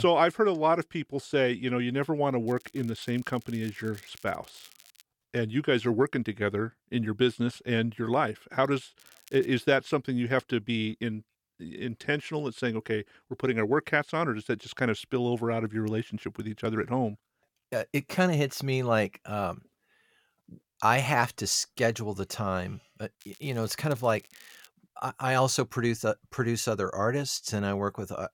so I've heard a lot of people say you know you never want to work in the same company as your spouse and you guys are working together in your business and your life how does is that something you have to be in intentional and in saying okay we're putting our work hats on or does that just kind of spill over out of your relationship with each other at home? it kind of hits me like um, I have to schedule the time, but you know, it's kind of like I also produce, uh, produce other artists and I work with